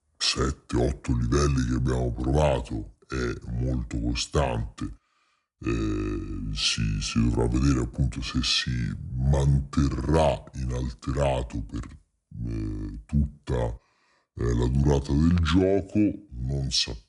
7-8 livelli che abbiamo provato è molto costante eh, si, si dovrà vedere appunto se si manterrà inalterato per eh, tutta eh, la durata del gioco. Non